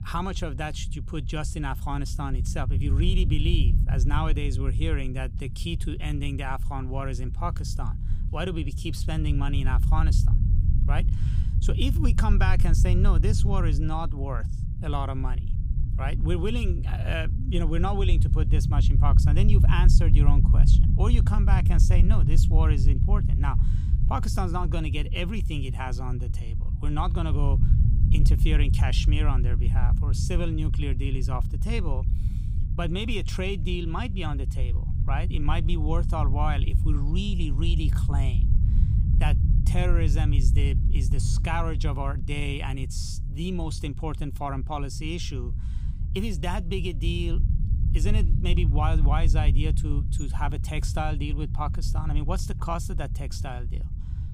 how much of that should you put just in Afghanistan itself? If you really believe, as nowadays we're hearing, that the key to ending the Afghan war is in Pakistan, why do we keep spending money in Afghanistan? Right? So if we come back and say, no, this war is not worth a lot of money, right? We're willing, uh, you know, we're not willing to put this much in Pakistan, then you've answered your own question. Or you come back and say, no, this war is important. Now, pakistan's not going to get everything it has on the table. we're not going to go interfering kashmir on their behalf or a civil nuclear deal is off the table. but maybe a trade deal might be on the table, right? it might be worth our while if we really, really claim that terrorism is the, is the scourge of our day and it's the most important foreign policy issue. it is that big a deal, isn't it? maybe a wise idea to, to have a textile deal with pakistan. i mean, what's the cost of that textile deal?